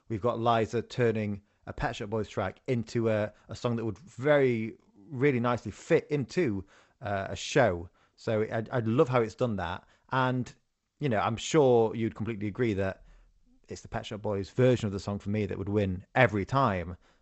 we've got liza turning a pet shop boys track into a, a song that would very really nicely fit into uh, a show so I'd, I'd love how it's done that and you know, I'm sure you'd completely agree that it's the Pet Shop Boys version of the song for me that would win every time.